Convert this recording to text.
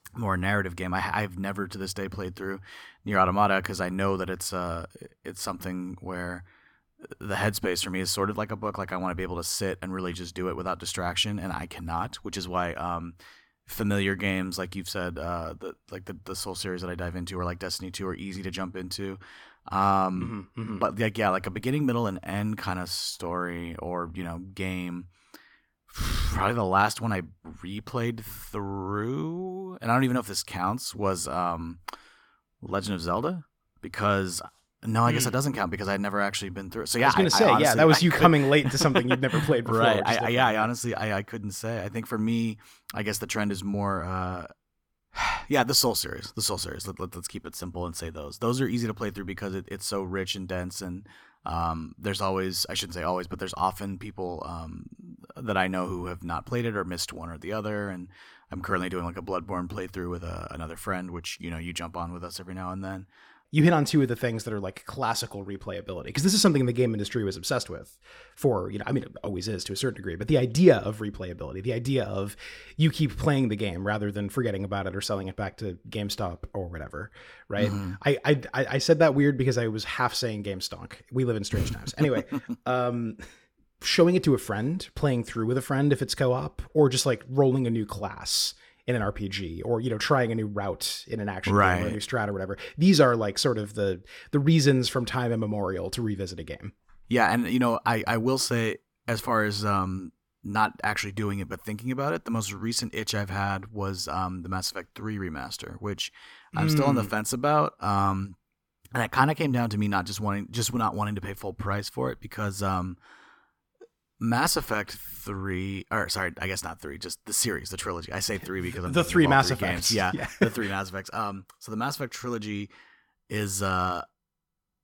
more a narrative game I, i've i never to this day played through near automata because i know that it's uh, it's something where the headspace for me is sort of like a book. Like, I want to be able to sit and really just do it without distraction, and I cannot, which is why um, familiar games, like you've said, uh, the, like the, the Soul series that I dive into, or like Destiny 2 are easy to jump into. Um, mm-hmm, mm-hmm. But, like, yeah, like a beginning, middle, and end kind of story or, you know, game. Probably the last one I replayed through, and I don't even know if this counts, was um, Legend of Zelda, because no i hmm. guess it doesn't count because i'd never actually been through so yeah i was going to say I honestly, yeah that was I you couldn't. coming late to something you'd never played before right. I, like. I, Yeah, I honestly I, I couldn't say i think for me i guess the trend is more uh, yeah the soul series the soul series let, let, let's keep it simple and say those those are easy to play through because it, it's so rich and dense and um, there's always i shouldn't say always but there's often people um, that i know who have not played it or missed one or the other and i'm currently doing like a bloodborne playthrough with a, another friend which you know you jump on with us every now and then you hit on two of the things that are like classical replayability because this is something the game industry was obsessed with, for you know, I mean, it always is to a certain degree. But the idea of replayability, the idea of you keep playing the game rather than forgetting about it or selling it back to GameStop or whatever, right? Mm-hmm. I, I I said that weird because I was half saying GameStonk. We live in strange times. Anyway, um, showing it to a friend, playing through with a friend if it's co-op, or just like rolling a new class. In an RPG, or you know, trying a new route in an action right. game, or a new strat, or whatever. These are like sort of the the reasons from time immemorial to revisit a game. Yeah, and you know, I I will say, as far as um not actually doing it, but thinking about it, the most recent itch I've had was um the Mass Effect Three Remaster, which I'm mm. still on the fence about. Um, and it kind of came down to me not just wanting, just not wanting to pay full price for it because um. Mass effect three or sorry, I guess not three, just the series, the trilogy. I say three because I'm the three of the three Mass games. Yeah. yeah. the three mass effects. Um, so the mass effect trilogy is, uh,